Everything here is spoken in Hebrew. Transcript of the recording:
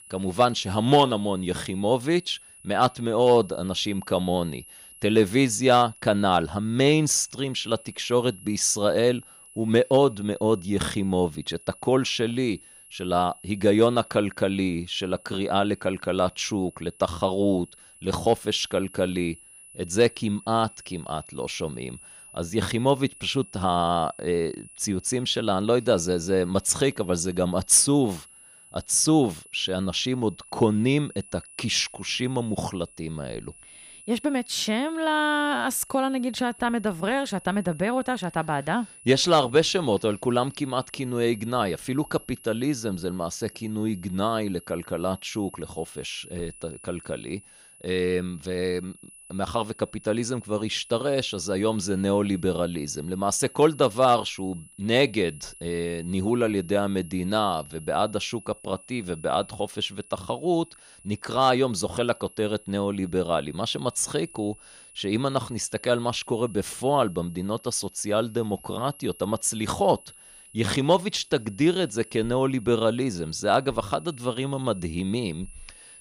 כמובן שהמון המון יחימוביץ', מעט מאוד אנשים כמוני. טלוויזיה, כנל. המיינסטרים של התקשורת בישראל, הוא מאוד מאוד יחימוביץ', את הקול שלי, של ההיגיון הכלכלי, של הקריאה לכלכלת שוק, לתחרות, לחופש כלכלי, את זה כמעט כמעט לא שומעים. אז יחימוביץ', פשוט הציוצים שלה, אני לא יודע, זה, זה מצחיק, אבל זה גם עצוב, עצוב שאנשים עוד קונים את הקשקושים המוחלטים האלו. יש באמת שם לאסכולה, נגיד, שאתה מדברר, שאתה מדבר אותה, שאתה בעדה? יש לה הרבה שמות, אבל כולם כמעט כינויי גנאי. אפילו קפיטליזם זה למעשה כינוי גנאי לכלכלת שוק, לחופש אה, ת... כלכלי. אה, ו... מאחר וקפיטליזם כבר השתרש, אז היום זה ניאו-ליברליזם. למעשה, כל דבר שהוא נגד אה, ניהול על ידי המדינה ובעד השוק הפרטי ובעד חופש ותחרות, נקרא היום, זוכה לכותרת, ניאו-ליברלי. מה שמצחיק הוא, שאם אנחנו נסתכל על מה שקורה בפועל במדינות הסוציאל-דמוקרטיות המצליחות, יחימוביץ' תגדיר את זה כניאו-ליברליזם. זה אגב, אחד הדברים המדהימים.